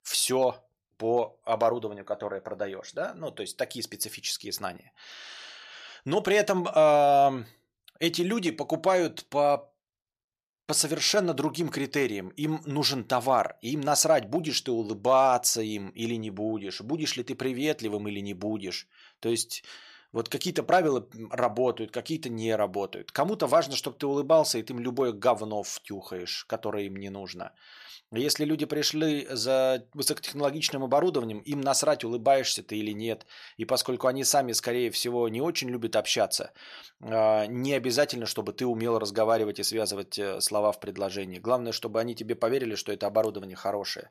все по оборудованию которое продаешь да ну то есть такие специфические знания но при этом эти люди покупают по по совершенно другим критериям им нужен товар им насрать будешь ты улыбаться им или не будешь будешь ли ты приветливым или не будешь то есть вот какие-то правила работают, какие-то не работают. Кому-то важно, чтобы ты улыбался, и ты им любое говно втюхаешь, которое им не нужно. Если люди пришли за высокотехнологичным оборудованием, им насрать, улыбаешься ты или нет. И поскольку они сами, скорее всего, не очень любят общаться, не обязательно, чтобы ты умел разговаривать и связывать слова в предложении. Главное, чтобы они тебе поверили, что это оборудование хорошее.